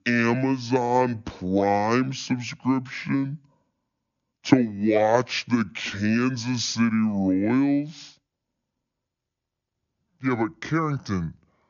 Amazon Prime subscription to watch the Kansas City Royals? Yeah, but Carrington